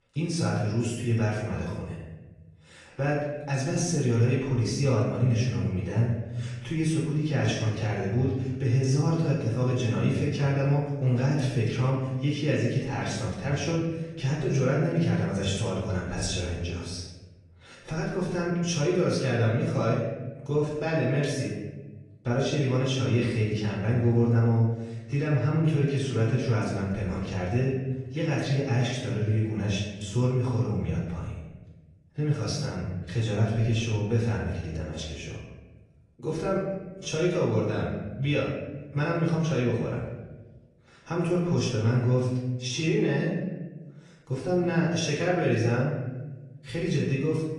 این ساعت روز توی برف اومده خونه. بعد از بس سریال های پلیسی آلمانی نشونمون میدن توی سکوتی که اشکان کرده بود به هزار تا اتفاق جنایی فکر کردم و اونقدر فکرام یکی از یکی ترسناکتر شد که حتی جرت نمیکردم ازش سوال کنم پس چرا اینجاست؟ فقط گفتم چای درست کردم میخوای؟ گفت بله مرسی براش یه لیوان چایی خیلی کمرنگ آوردم و دیدم همونطوری که صورتش رو از من پنهان کرده یه قطره اشک داره روی گونش سر میخوره و میاد پایین نمیخواستم خجالت بکشه و بفهمه که دیدم شو گفتم چایی تو آوردم بیا منم میخوام چایی بخورم همونطور پشت به من گفت شیرینه؟ گفتم نه شکر بریزم خیلی جدی گفت